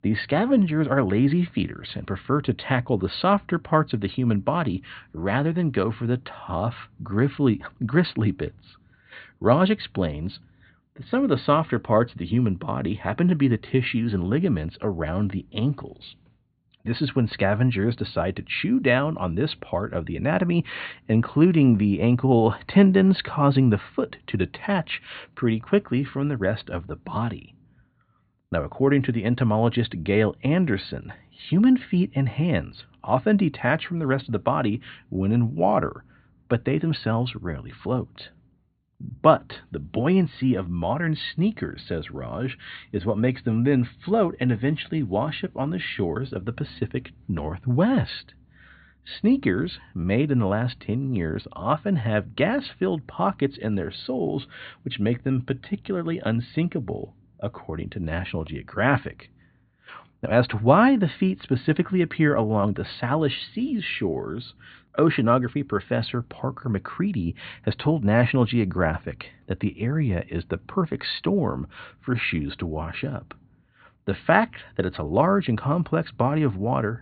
these scavengers are lazy feeders and prefer to tackle the softer parts of the human body rather than go for the tough griffly, gristly bits raj explains. Some of the softer parts of the human body happen to be the tissues and ligaments around the ankles. This is when scavengers decide to chew down on this part of the anatomy, including the ankle tendons, causing the foot to detach pretty quickly from the rest of the body. Now, according to the entomologist Gail Anderson, human feet and hands often detach from the rest of the body when in water, but they themselves rarely float but the buoyancy of modern sneakers says raj is what makes them then float and eventually wash up on the shores of the pacific northwest sneakers made in the last ten years often have gas-filled pockets in their soles which make them particularly unsinkable according to national geographic. now as to why the feet specifically appear along the salish sea's shores. Oceanography professor Parker McCready has told National Geographic that the area is the perfect storm for shoes to wash up. The fact that it's a large and complex body of water